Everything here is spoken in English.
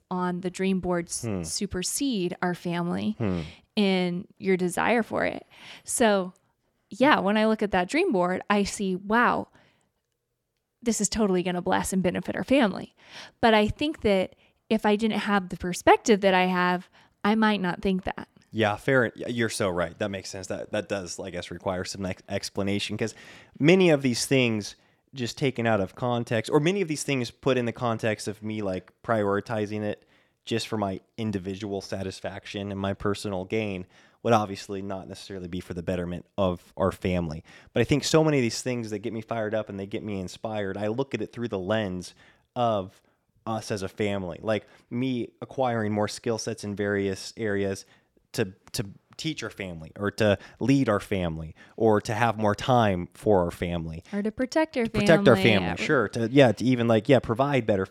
on the dream boards hmm. supersede our family and hmm. your desire for it. So yeah, when I look at that dream board, I see, wow, this is totally gonna bless and benefit our family. But I think that if I didn't have the perspective that I have, I might not think that. Yeah, fair you're so right. That makes sense. That that does, I guess, require some explanation because many of these things just taken out of context or many of these things put in the context of me like prioritizing it just for my individual satisfaction and my personal gain would obviously not necessarily be for the betterment of our family. But I think so many of these things that get me fired up and they get me inspired, I look at it through the lens of us as a family. Like me acquiring more skill sets in various areas to to Teach our family, or to lead our family, or to have more time for our family, or to protect our to family. Protect our family, yeah. sure. To yeah, to even like yeah, provide better